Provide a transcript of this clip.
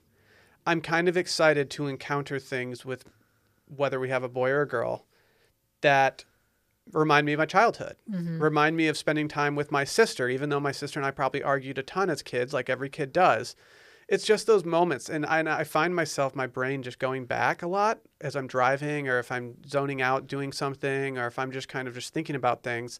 I'm kind of excited to encounter things with whether we have a boy or a girl that remind me of my childhood, mm-hmm. remind me of spending time with my sister, even though my sister and I probably argued a ton as kids, like every kid does. It's just those moments. And I, and I find myself, my brain just going back a lot as I'm driving or if I'm zoning out doing something or if I'm just kind of just thinking about things.